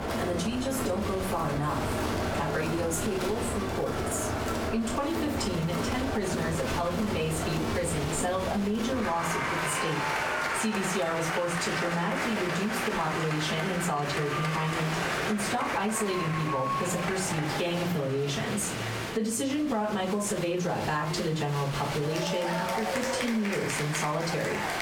and the changes don't go far enough. Cap Radio's Kate Wolf reports. In 2015, 10 prisoners at Pelican Bay State Prison settled a major lawsuit with the state. CDCR was forced to dramatically reduce the population in solitary confinement and stop isolating people because of perceived gang affiliations. The decision brought Michael Saavedra back to the general population after 15 years in solitary.